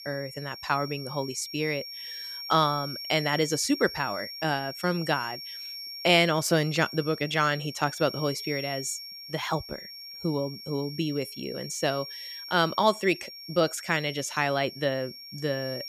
earth, and that power being the Holy Spirit, um, and that is a superpower uh, from God. And also in John, the book of John, he talks about the Holy Spirit as the helper. Who will who will be with you? And so, um, all three c- books kind of just highlight the the